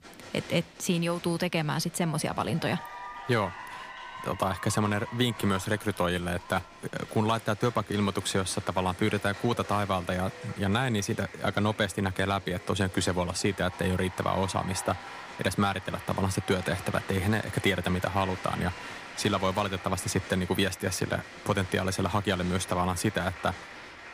et, siinä joutuu tekemään sitten semmoisia valintoja. Joo. Tota, ehkä semmoinen vinkki myös rekrytoijille, että kun laittaa työpaikkailmoituksia, jossa tavallaan pyydetään kuuta taivaalta ja, ja näin, niin siitä aika nopeasti näkee läpi, että tosiaan kyse voi olla siitä, että ei ole riittävää osaamista edes määritellä tavallaan se työtehtävä, että ei ehkä tiedetä, mitä halutaan ja sillä voi valitettavasti sitten niin kuin viestiä sille potentiaaliselle hakijalle myös tavallaan sitä, että